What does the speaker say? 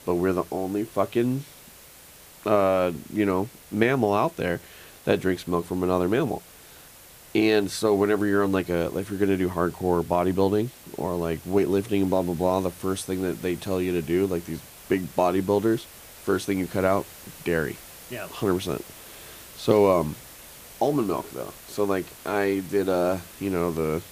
But we're the only fucking, uh, you know, mammal out there that drinks milk from another mammal. And so whenever you're on like a, like if you're gonna do hardcore bodybuilding or like weightlifting and blah blah blah, the first thing that they tell you to do, like these big bodybuilders first thing you cut out dairy yeah 100% so um, almond milk though so like i did uh you know the